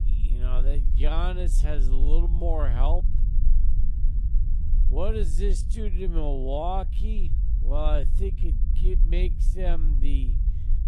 you know that Giannis has a little more help what does this do to Milwaukee? Well, I think it makes them the